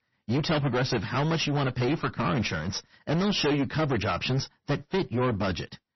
You tell Progressive how much you want to pay for car insurance, and they'll show you coverage options that fit your budget.